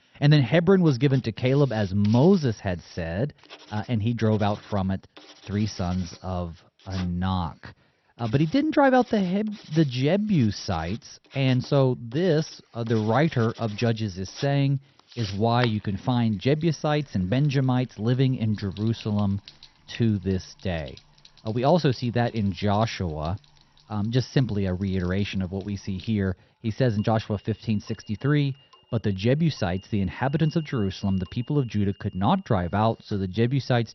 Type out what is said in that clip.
And then Hebron was given to Caleb as Moses had said, uh, and he drove out from it three sons of Anak. Uh, but he didn't drive out the he- the Jebusites, and so this, uh, the writer of Judges, is saying, is why you can find Jebusites and Benjamites living in Jerusalem to this day. Uh, we also see that in joshua um, just simply a reiteration of what we see here he says in joshua 15 63 but the jebusites the inhabitants of jerusalem the people of judah could not drive out so the jebusites